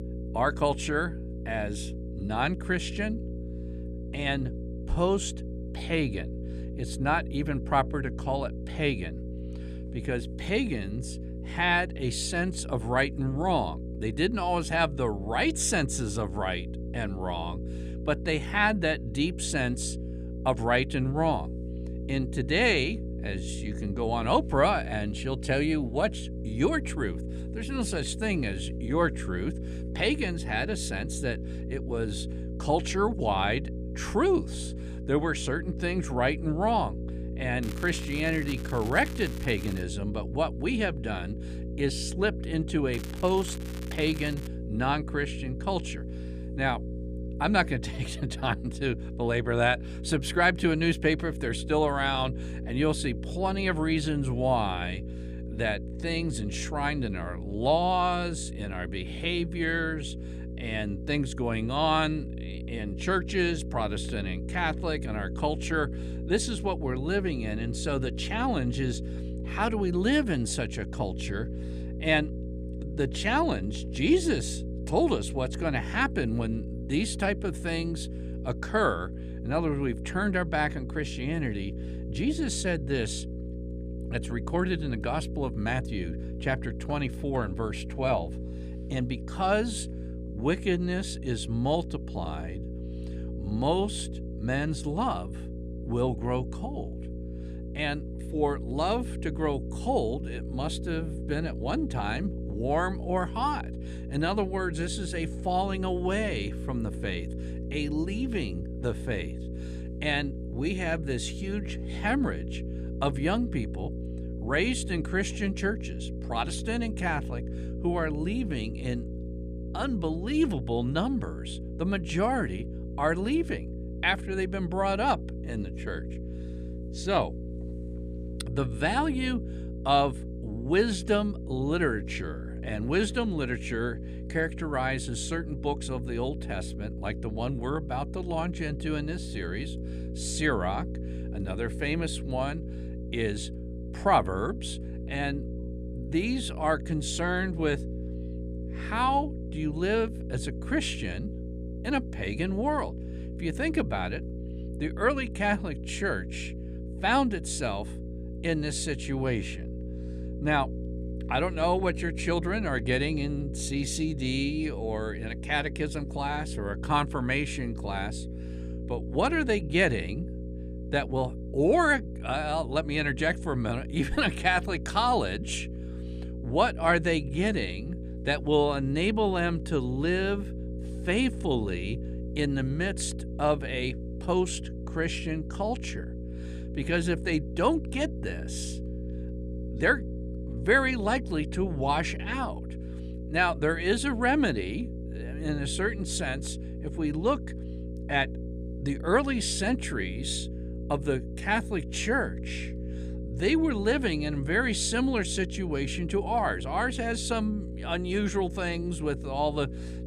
our culture as non Christian and post pagan. It's not even proper to call it pagan because pagans. Had a sense of right and wrong. They didn't always have the right senses of right and wrong, but they had that deep sense of right and wrong. And today, as you can go on Oprah and she'll tell you, what's your truth? There's no such thing as your truth. Pagans had a sense that it was culture wide truths, there were certain things right and wrong. And Christianity corrected paganism, but what we have done is slipped into a post pagan non Christian culture. Now, I'm not going to take the time to belabor that. Subscribe to a newspaper if they're still around, and you'll see plenty of reasons why that things enshrined in our laws, in our behaviors, and things going on in churches, Protestant and Catholic, and our culture. This is what we're living in, and so the challenge is: how do we live in such a culture? And the challenge: Jesus told us what's going to happen when these type of things occur. In other words, we've turned our back on Christianity. Jesus said this, that's recorded in the Gospel of Matthew, chapter twenty-four and verse twelve, and because. Wickedness is multiplied, most men's love will grow cold. And for love to grow cold, it must have been at one time warm or hot. In other words, this is a falling away from the faith, a leaving the faith. And we have this huge hemorrhage of young people raised in Christian churches, Protestant and Catholic, who are leaving in. Unbelievable numbers. The majority are leaving after they've been brought up in the church. So, the value of wisdom literature, and wisdom literature characterizes certain books of the Old Testament, like the one we're about to launch into in this series, Sirach. Another famous one is Proverbs, and these are concerned with. How do you live as a Christian in a pagan world? If you think about it, the early Catholic Church found itself in this situation. Now, I don't know what your children are getting in CCD or in a catechism class or a confirmation class, but what are they getting that will, or uh, let me interject for a minute, even a Catholic college, what are they getting? That will enable them to live faithfully in the midst of a post Christian culture. Because if they don't get this, they're very likely to wash out. Now, there is a remedy, in a certain sense, if we look at the early centuries of the Catholic Church. They were living in a very similar situation to ours. Ours has some unusual things with all the